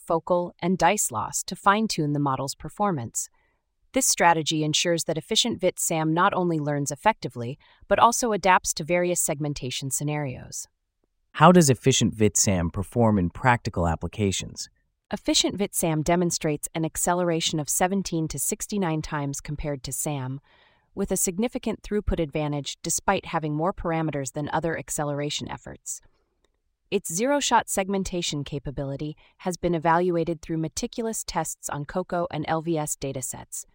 focal and dice loss to fine tune the model's performance. This strategy ensures that Efficient Vit SAM not only learns effectively, but also adapts to various segmentation scenarios. How does Efficient Vit SAM perform in practical applications? Efficient Vit SAM demonstrates an acceleration of 17 to 69 times compared to SAM with a significant throughput advantage despite having more parameters than other acceleration efforts its zero-shot segmentation capability has been evaluated through meticulous tests on coco and lvs datasets